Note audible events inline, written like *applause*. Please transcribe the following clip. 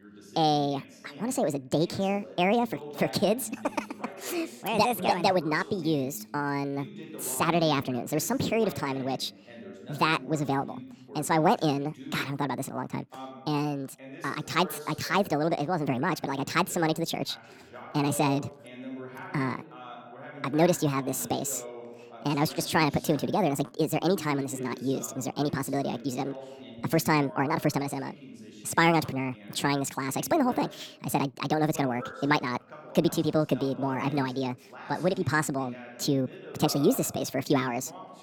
a I want to say it was a daycare. Area for, for kids. *laughs* Where is that, this going? That, that would not be used on Saturday afternoons. There was some period of time in which that was available. And so I went in, God, I haven't thought about this in a long time. And uh, I, tithed, I tithed a little bit. It wasn't very much, but like I tithed some money to the church. And I said, uh, I've noticed you have this space. And I was just trying to put two and two together, and I was like, "Is there any time when this is not used? And is there any possibility I could use it I'm a first time, or not a first time?" And I said, "I'm a aspiring entrepreneur trying this class." I explained the whole thing. I said, I, I don't know if it's going to work. It might not. Could be two people. Could be more. I have no idea. But would it be possible to potentially use this space for a few hours,